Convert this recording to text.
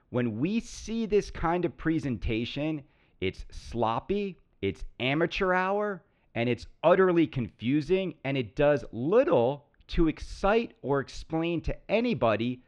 when we see this kind of presentation, it's sloppy, it's amateur hour, and it's utterly confusing, and it does little to excite or explain to anybody